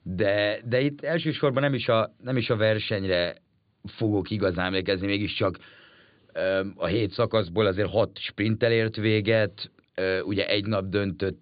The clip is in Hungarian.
de, de itt elsősorban nem is, a, nem is a versenyre fogok igazán emlékezni, mégiscsak ö, a hét szakaszból azért hat sprint elért véget, ö, ugye egy nap